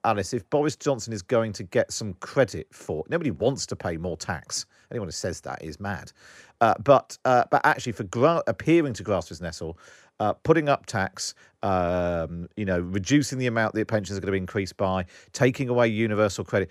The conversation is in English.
alice, if boris johnson is going to get some credit for nobody wants to pay more tax. anyone who says that is mad. Uh, but uh, but actually, for gra- appearing to grasp his nettle, uh, putting up tax, um, you know, reducing the amount that pensions are going to be increased by, taking away universal credit,